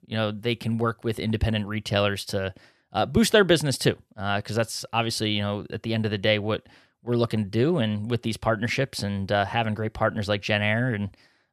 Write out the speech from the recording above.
you know, they can work with independent retailers to uh, boost their business too. Because uh, that's obviously, you know, at the end of the day, what we're looking to do and with these partnerships and uh, having great partners like jen air and